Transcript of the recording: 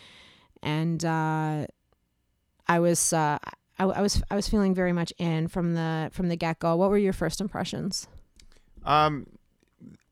And uh, I was uh, I, I was I was feeling very much in from the from the get go. What were your first impressions? Um,